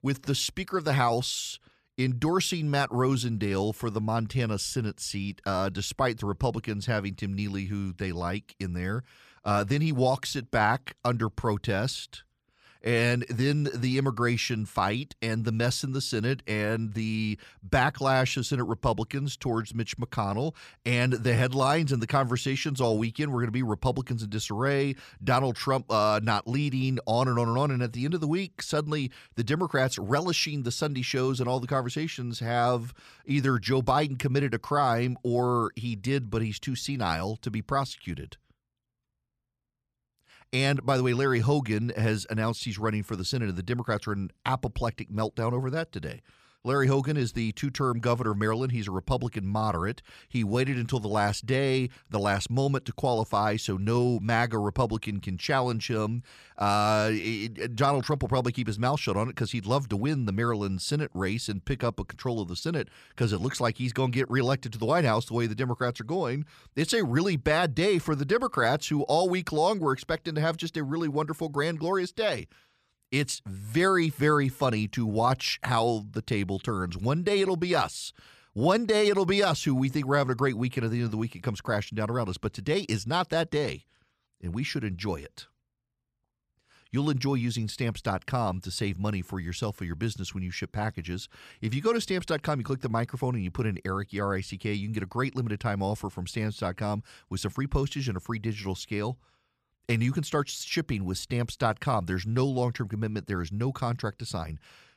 with the Speaker of the House. Endorsing Matt Rosendale for the Montana Senate seat, uh, despite the Republicans having Tim Neely, who they like, in there. Uh, then he walks it back under protest. And then the immigration fight and the mess in the Senate and the backlash of Senate Republicans towards Mitch McConnell and the headlines and the conversations all weekend. We're going to be Republicans in disarray, Donald Trump uh, not leading, on and on and on. And at the end of the week, suddenly the Democrats relishing the Sunday shows and all the conversations have either Joe Biden committed a crime or he did, but he's too senile to be prosecuted. And by the way, Larry Hogan has announced he's running for the Senate, and the Democrats are in an apoplectic meltdown over that today larry hogan is the two-term governor of maryland. he's a republican moderate. he waited until the last day, the last moment, to qualify, so no maga republican can challenge him. Uh, it, it, donald trump will probably keep his mouth shut on it, because he'd love to win the maryland senate race and pick up a control of the senate, because it looks like he's going to get reelected to the white house the way the democrats are going. it's a really bad day for the democrats, who all week long were expecting to have just a really wonderful, grand, glorious day. It's very, very funny to watch how the table turns. One day it'll be us. One day it'll be us who we think we're having a great weekend. At the end of the week, it comes crashing down around us. But today is not that day, and we should enjoy it. You'll enjoy using stamps.com to save money for yourself or your business when you ship packages. If you go to stamps.com, you click the microphone and you put in Eric, E R I C K, you can get a great limited time offer from stamps.com with some free postage and a free digital scale and you can start shipping with stamps.com there's no long-term commitment there is no contract to sign